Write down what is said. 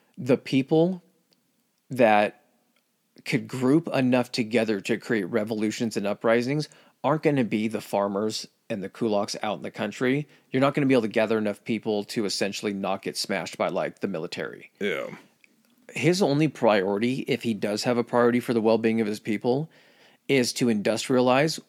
The people that could group enough together to create revolutions and uprisings aren't going to be the farmers and the kulaks out in the country you're not going to be able to gather enough people to essentially not get smashed by like the military yeah. His only priority, if he does have a priority for the well-being of his people, is to industrialize